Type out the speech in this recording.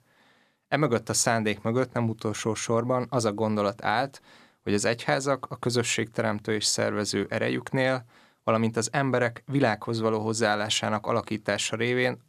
Emögött a szándék mögött nem utolsó sorban az a gondolat állt, hogy az egyházak a közösségteremtő és szervező erejüknél valamint az emberek világhoz való hozzáállásának alakítása révén